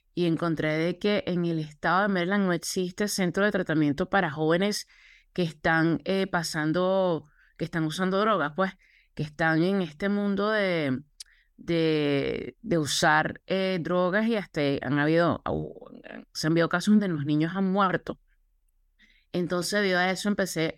Y encontré de que en el estado de Maryland no existe centro de tratamiento para jóvenes que están eh, pasando, que están usando drogas, pues que están en este mundo de, de, de usar eh, drogas y hasta han habido, oh, se han habido casos donde los niños han muerto. Entonces, debido a eso, empecé